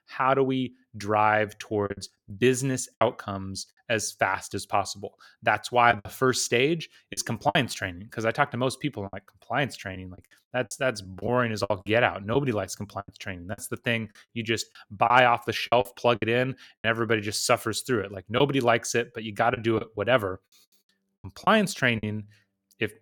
how do we Drive towards business outcomes as fast as possible. That's why the first stage is compliance training. Because I talk to most people and I'm like compliance training, like that's that's boring as all get out. Nobody likes compliance training. That's the thing you just buy off the shelf, plug it in, and everybody just suffers through it. Like nobody likes it, but you got to do it. Whatever compliance training. If